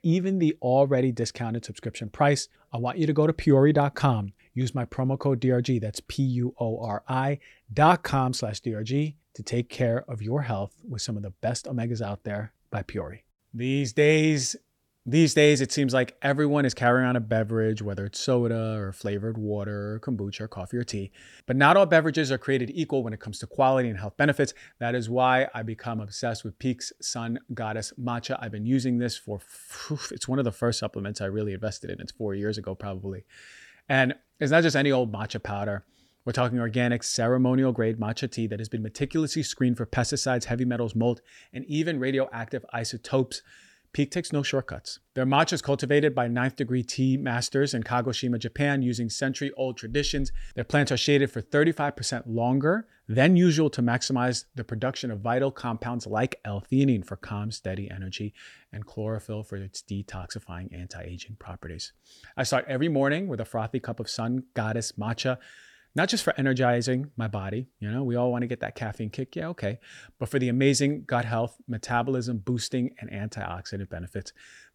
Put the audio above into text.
even the already discounted subscription price. I want you to go to Puri.com. Use my promo code DRG, that's P U O R I, dot com slash DRG to take care of your health with some of the best omegas out there by Puri. These days, these days it seems like everyone is carrying on a beverage whether it's soda or flavored water, or kombucha, or coffee or tea. But not all beverages are created equal when it comes to quality and health benefits. That is why I become obsessed with Peak's Sun Goddess Matcha. I've been using this for it's one of the first supplements I really invested in it's 4 years ago probably. And it's not just any old matcha powder. We're talking organic, ceremonial grade matcha tea that has been meticulously screened for pesticides, heavy metals, mold and even radioactive isotopes. Peak takes no shortcuts. Their matcha is cultivated by ninth degree tea masters in Kagoshima, Japan, using century-old traditions. Their plants are shaded for 35% longer than usual to maximize the production of vital compounds like L-theanine for calm, steady energy, and chlorophyll for its detoxifying anti-aging properties. I start every morning with a frothy cup of sun goddess matcha. Not just for energizing my body, you know, we all want to get that caffeine kick, yeah, okay, but for the amazing gut health, metabolism boosting, and antioxidant benefits.